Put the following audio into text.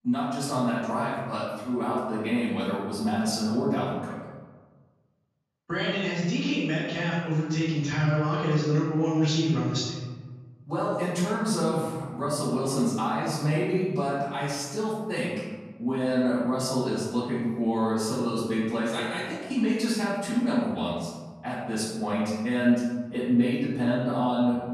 not just on that drive, but throughout the game, whether it was Madison or Dalvin Cook. Brandon, has DK Metcalf overtaken Tyler Lockett as the number one receiver on this team? well in terms of russell wilson's eyes maybe but i still think when russell is looking for some of those big plays i, I think he may just have two number ones at this point and it may depend on